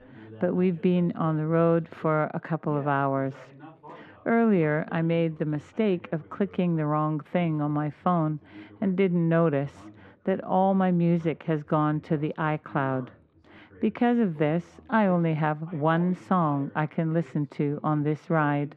but we've been on the road for a couple of hours. Earlier, I made the mistake of clicking the wrong thing on my phone and didn't notice that all my music has gone to the iCloud. Because of this, I only have one song I can listen to on this ride,